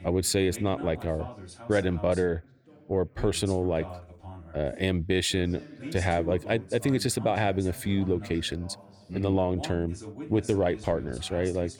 i would say it's not like our bread and butter or personal like uh ambition to have like i, I think it's just about having a few locations mm-hmm. in the long term with the right partners right like